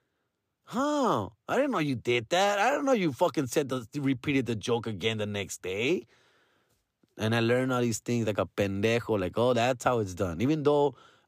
huh? I didn't know you did that. I didn't know you fucking said the repeated the joke again the next day. And I learned all these things like a pendejo, like oh, that's how it's done. Even though